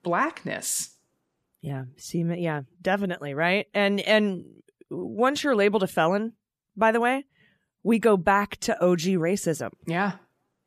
blackness. yeah seem- yeah definitely right and and. Once you're labeled a felon, by the way, we go back to OG racism. Yeah.